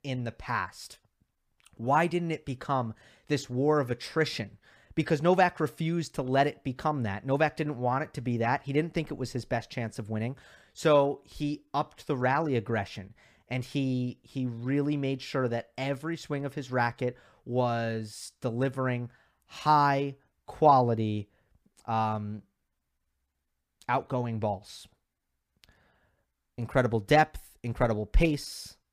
in the past? Why didn't it become this war of attrition? Because Novak refused to let it become that. Novak didn't want it to be that. He didn't think it was his best chance of winning. So he upped the rally aggression and he he really made sure that every swing of his racket was delivering high quality um outgoing balls. Incredible depth, incredible pace,